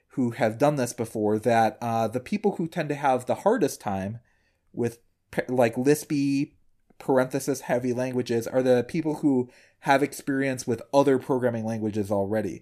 who have done this before that uh, the people who tend to have the hardest time with pe- like lispy parenthesis heavy languages are the people who have experience with other programming languages already